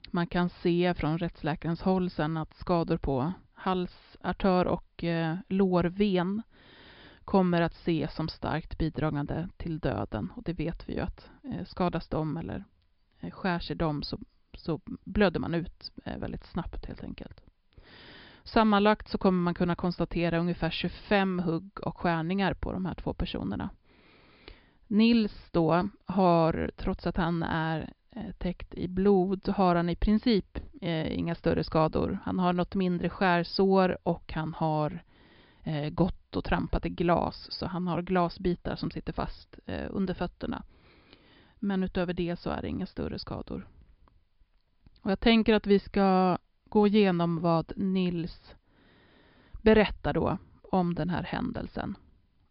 Man kan se från rättsläkarens håll sen att skador på halsartör och lårven kommer att ses som starkt bidragande till döden. Och Det vet vi ju att skadas de eller Skärs i dem så, så blöder man ut väldigt snabbt. helt enkelt. Sammanlagt så kommer man kunna konstatera ungefär 25 hugg och skärningar på de här två personerna. Nils då har, trots att han är täckt i blod, har han i princip eh, inga större skador. Han har något mindre skärsår och han har eh, gått och trampat i glas, så han har glasbitar som sitter fast eh, under fötterna. Men utöver det så är det inga större skador. Och jag tänker att vi ska gå igenom vad Nils berättar då om den här händelsen.